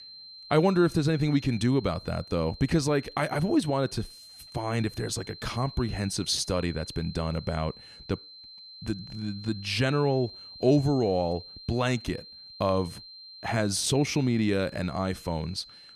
i wonder if there's anything we can do about that though because like I, i've always wanted to find if there's like a comprehensive study that's been done about the the the, the general overall blanket of has social media and iphones